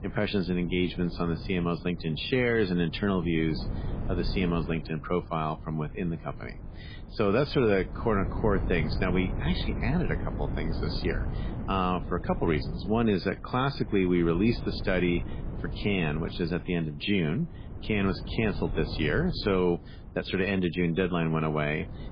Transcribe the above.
impressions and engagements on the CMO's LinkedIn shares, and internal views. Of the CMO's LinkedIn profile from within the company. So that's sort of the core, core things. Now, we actually added a couple of things this year uh, for a couple of reasons. One is that classically we released the study for CAN, which is at the end of June. CAN was canceled this year. So that sort of end of June deadline went away.